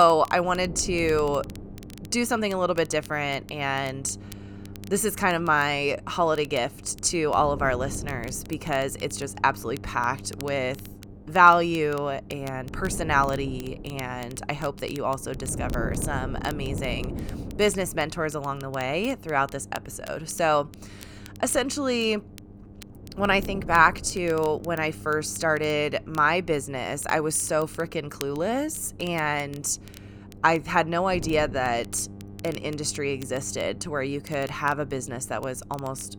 I wanted to do something a little bit different. And this is kind of my holiday gift to all of our listeners because it's just absolutely packed with value and personality. And I hope that you also discover some amazing business mentors along the way throughout this episode. So, essentially, when I think back to when I first started my business, I was so freaking clueless and I had no idea that an industry existed to where you could have a business that was almost